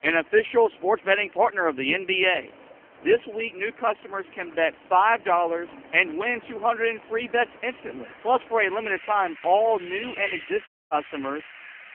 an official sports betting partner of the NBA. This week, new customers can bet $5 and win 200 in free bets instantly. Plus, for a limited time, all new and existing customers